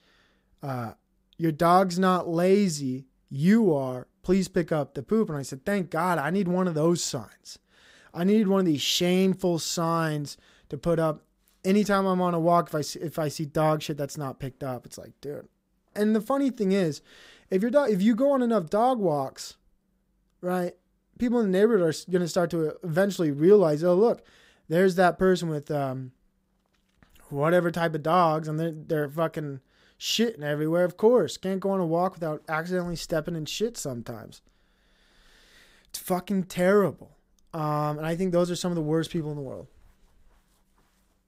"Your dog's not lazy. You are. Please pick up the poop." And I said, "Thank God! I need one of those signs." I needed one of these shameful signs to put up anytime I'm on a walk. If I see, if I see dog shit that's not picked up, it's like, dude. And the funny thing is, if, do- if you go on enough dog walks, right, people in the neighborhood are going to start to eventually realize oh, look, there's that person with um, whatever type of dogs, and they're, they're fucking shitting everywhere, of course. Can't go on a walk without accidentally stepping in shit sometimes. It's fucking terrible. Um and I think those are some of the worst people in the world